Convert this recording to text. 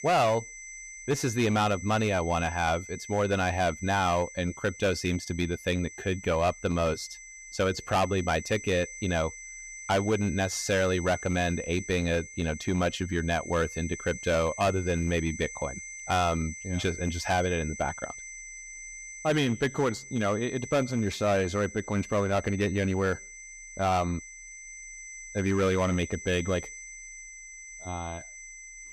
well, this is the amount of money I want to have. It's more than I have now, and crypto seems to be the thing that could go up the most. So it's probably my ticket. you know I wouldn't necessarily recommend aping a, you know too much of your net worth into crypto other than maybe Bitcoin. Um, yeah. and just, and just having it in the background. I mean, Bitcoin's, you know, it, it depends on your size, right? Bitcoin's probably not going to get you anywhere. Um, if you really want to make it big, like,